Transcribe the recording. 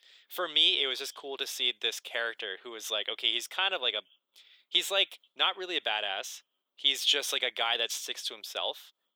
for me. It was just cool to see this character who was like okay, he's kind of like a he's like not really a badass. He's just like a guy that sticks to himself